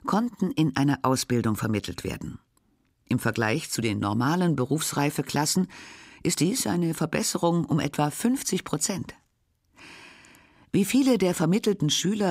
konnten in eine Ausbildung vermittelt werden. Im Vergleich zu den normalen Berufsreife-Klassen ist dies eine Verbesserung um etwa 50 Prozent. Wie viele der vermittelten